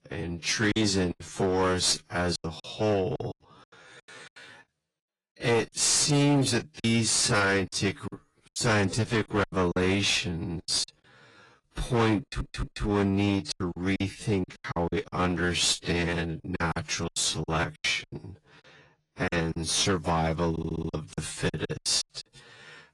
in trees and forests as a whole. It seems that these scientific scientific revelations point to a need to rethink how we understand natural selection and survival of the fittest,